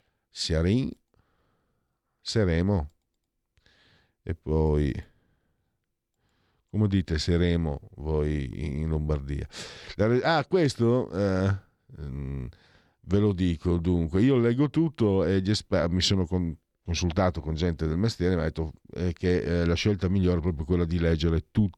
Sierin, Seremo. Si e poi, come dite, saremo voi in Lombardia? ah questo eh, ve lo dico dunque. Io leggo tutto e esper- mi sono con- consultato con gente del mestiere mi ha detto eh, che eh, la scelta migliore è proprio quella di leggere